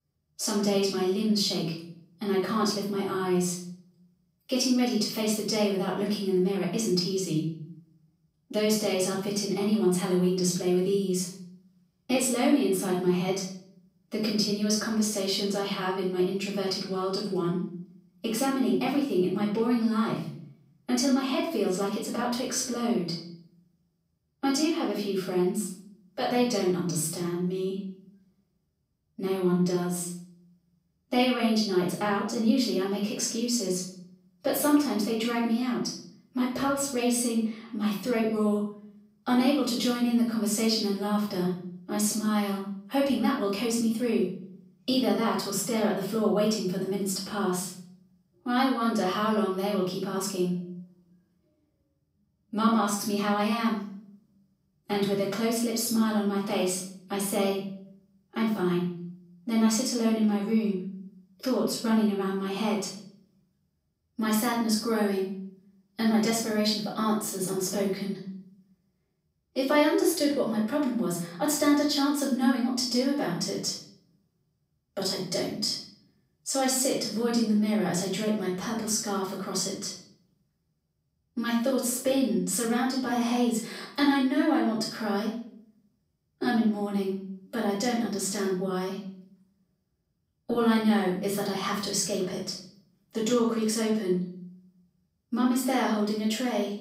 Some days my limbs shake and I can't lift my eyes. Getting ready to face the day without looking in the mirror isn't easy. Those days I'd fit in anyone's Halloween display with ease. It's lonely inside my head, the continuous conversations I have in my introverted world of one, examining everything in my boring life until my head feels like it's about to explode. I do have a few friends, but they don't understand me. No one does. They arrange nights out, and usually I make excuses. But sometimes they drag me out, my pulse racing and my throat raw. Unable to join in the conversation and laughter, I smile, hoping that will coast me through. Either that or stare at the floor, waiting for the minutes to pass. I wonder how long they will keep asking. Mum asks me how I am. And with a close lipped smile on my face, I say, I'm fine. Then I sit alone in my room, thoughts running around my head, my sadness growing, and my desperation for answers unspoken. If I understood what my problem was, I'd stand a chance of knowing what to do about it. But I don't, so I sit, avoiding the mirror as I drape my purple scarf across it my thoughts spin surrounded by a haze and i know i want to cry i'm in mourning but i don't understand why all i know is that i have to escape it the door creaks open mum is there holding a tray.